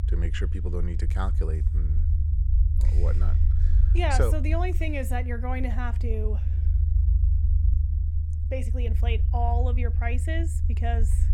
to make sure people don't need to calculate and. Or whatnot, yeah. So, so, the only thing is that you're going to have to basically inflate all of your prices because